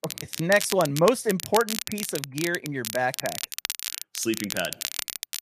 Okay, so next one. Most important piece of gear in your backpack? Sleeping pad.